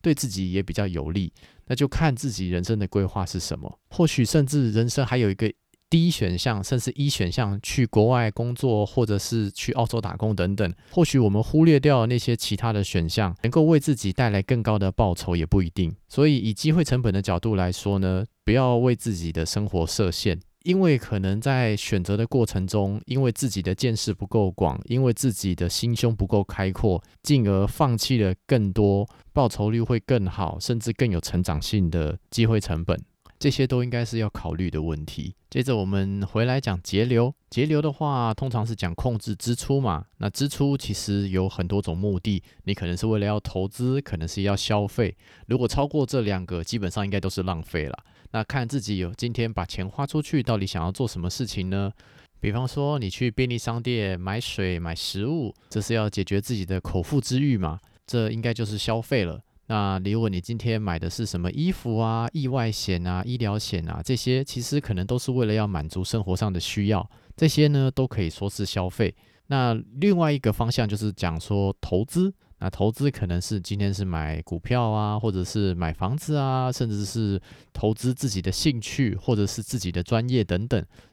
对自己也比较有利。那就看自己人生的规划是什么，或许甚至人生还有一个。第一选项，甚至一选项，去国外工作，或者是去澳洲打工等等，或许我们忽略掉那些其他的选项，能够为自己带来更高的报酬也不一定。所以，以机会成本的角度来说呢，不要为自己的生活设限，因为可能在选择的过程中，因为自己的见识不够广，因为自己的心胸不够开阔，进而放弃了更多报酬率会更好，甚至更有成长性的机会成本。这些都应该是要考虑的问题。接着我们回来讲节流，节流的话，通常是讲控制支出嘛。那支出其实有很多种目的，你可能是为了要投资，可能是要消费。如果超过这两个，基本上应该都是浪费了。那看自己有今天把钱花出去，到底想要做什么事情呢？比方说你去便利商店买水、买食物，这是要解决自己的口腹之欲嘛？这应该就是消费了。那如果你今天买的是什么衣服啊？意外险啊，医疗险啊，这些其实可能都是为了要满足生活上的需要，这些呢都可以说是消费。那另外一个方向就是讲说投资，那投资可能是今天是买股票啊，或者是买房子啊，甚至是投资自己的兴趣或者是自己的专业等等